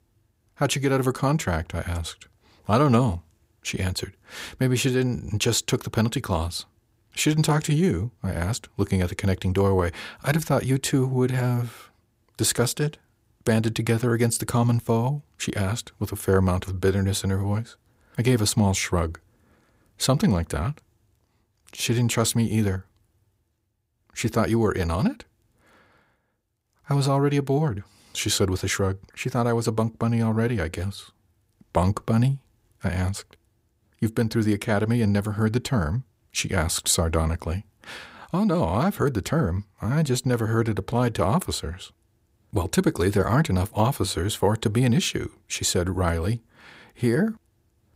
How'd she get out of her contract? I asked. I don't know she answered. "maybe she didn't just took the penalty clause." "she didn't talk to you?" i asked, looking at the connecting doorway. "i'd have thought you two would have "discussed it? banded together against the common foe?" she asked, with a fair amount of bitterness in her voice. i gave a small shrug. "something like that." "she didn't trust me, either?" "she thought you were in on it." "i was already aboard," she said with a shrug. "she thought i was a bunk bunny already, i guess." "bunk bunny?" i asked. You've been through the academy and never heard the term? she asked sardonically. Oh, no, I've heard the term. I just never heard it applied to officers. Well, typically there aren't enough officers for it to be an issue, she said wryly. Here?